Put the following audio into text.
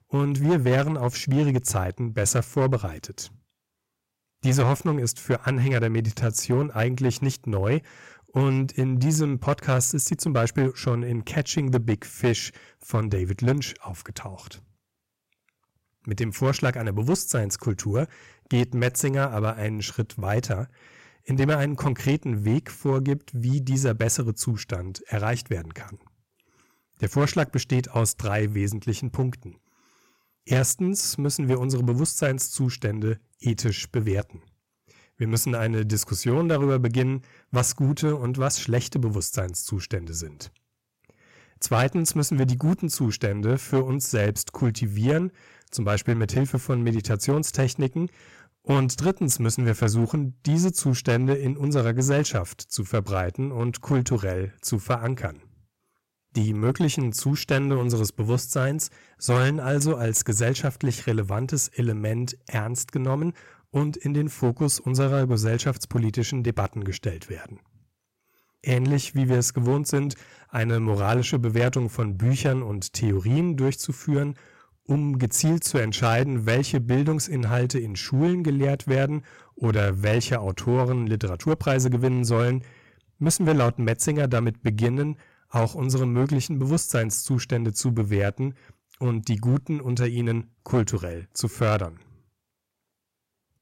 und wir wären auf schwierige Zeiten besser vorbereitet. Diese Hoffnung ist für Anhänger der Meditation eigentlich nicht neu, und in diesem Podcast ist sie zum Beispiel schon in Catching the Big Fish von David Lynch aufgetaucht. Mit dem Vorschlag einer Bewusstseinskultur geht Metzinger aber einen Schritt weiter, indem er einen konkreten Weg vorgibt, wie dieser bessere Zustand erreicht werden kann. Der Vorschlag besteht aus drei wesentlichen Punkten. Erstens müssen wir unsere Bewusstseinszustände ethisch bewerten. Wir müssen eine Diskussion darüber beginnen, was gute und was schlechte Bewusstseinszustände sind. Zweitens müssen wir die guten Zustände für uns selbst kultivieren, zum Beispiel mit Hilfe von Meditationstechniken. Und drittens müssen wir versuchen, diese Zustände in unserer Gesellschaft zu verbreiten und kulturell zu verankern. Die möglichen Zustände unseres Bewusstseins sollen also als gesellschaftlich relevantes Element ernst genommen und in den Fokus unserer gesellschaftspolitischen Debatten gestellt werden. Ähnlich wie wir es gewohnt sind, eine moralische Bewertung von Büchern und Theorien durchzuführen, um gezielt zu entscheiden, welche Bildungsinhalte in Schulen gelehrt werden oder welche Autoren Literaturpreise gewinnen sollen, müssen wir laut Metzinger damit beginnen, auch unsere möglichen Bewusstseinszustände zu bewerten und die guten unter ihnen kulturell zu fördern.